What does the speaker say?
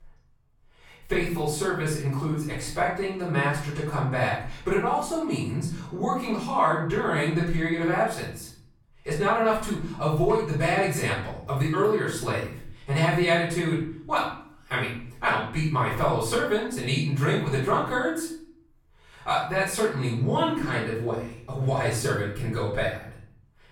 Faithful service includes expecting the master to come back, but it also means working hard during the period of absence. It's not enough to avoid the bad example of the earlier slave and have the attitude, well, I mean I don't beat my fellow servants and eat and drink with the drunkards, uh, that's certainly one kind of way a wise servant can go bad.